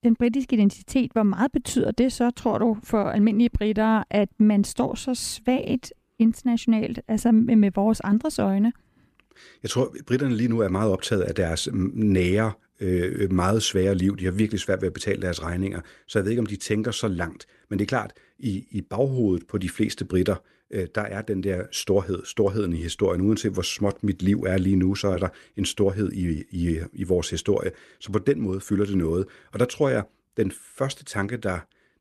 den britiske identitet, hvor meget betyder det så, tror du, for almindelige britter, at man står så svagt internationalt altså med, med vores andres øjne? Jeg tror, at britterne lige nu er meget optaget af deres nære, øh, meget svære liv. De har virkelig svært ved at betale deres regninger, så jeg ved ikke, om de tænker så langt. Men det er klart, at i, i baghovedet på de fleste britter, øh, der er den der storhed, storheden i historien. Uanset hvor småt mit liv er lige nu, så er der en storhed i, i, i vores historie. Så på den måde fylder det noget. Og der tror jeg, at den første tanke, der,